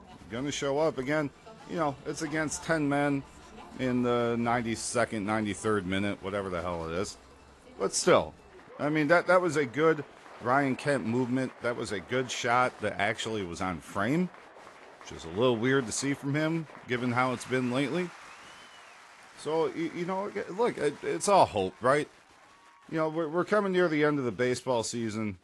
going to show up again. You know, it's against 10 men in the 92nd, 93rd minute, whatever the hell it is. But still, I mean, that, that was a good Ryan Kent movement. That was a good shot that actually was on frame, which is a little weird to see from him, given how it's been lately. So, you know, look, it, it's all hope, right? You know, we're, we're coming near the end of the baseball season.